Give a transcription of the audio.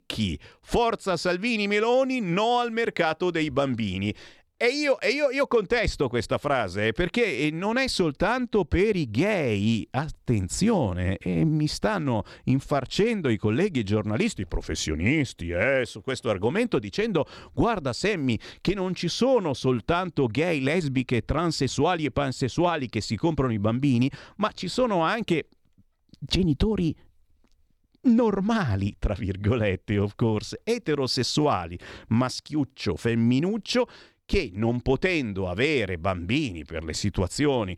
forza Salvini Meloni no al mercato dei bambini e io, io, io contesto questa frase perché non è soltanto per i gay. Attenzione! E mi stanno infarcendo i colleghi giornalisti, i professionisti eh, su questo argomento, dicendo: guarda, Semmi, che non ci sono soltanto gay lesbiche, transessuali e pansessuali che si comprano i bambini, ma ci sono anche genitori normali, tra virgolette, of course, eterosessuali, maschiuccio, femminuccio. Che non potendo avere bambini per le situazioni